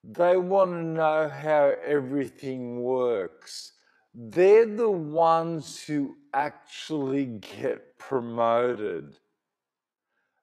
They want to know how everything works. They're the ones who actually get promoted.